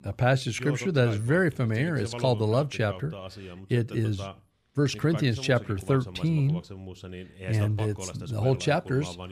a passage of scripture that is very familiar it's called the love chapter it is first corinthians chapter 13 and it's the whole chapter's